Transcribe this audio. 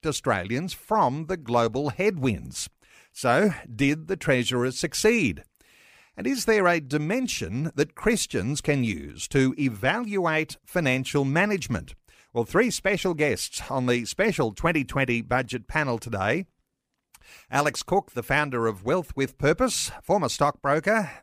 australians from the global headwinds so did the treasurer succeed and is there a dimension that christians can use to evaluate financial management well, three special guests on the special 2020 budget panel today. Alex Cook, the founder of Wealth with Purpose, former stockbroker,